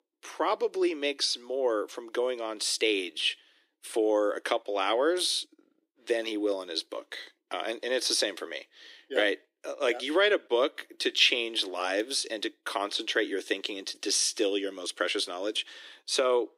probably makes more from going on stage for a couple hours than he will in his book, uh, and and it's the same for me, yeah. right? Yeah. Like you write a book to change lives and to concentrate your thinking and to distill your most precious knowledge. So,